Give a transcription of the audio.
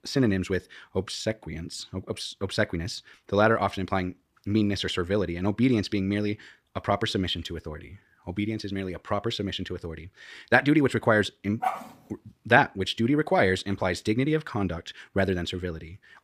s- synonyms with obsequience, ob- obsequiousness. The latter often implying meanness or servility and obedience being merely a proper submission to authority. Obedience is merely a proper submission to authority. That duty which requires Im- that which duty requires implies dignity of conduct rather than servility.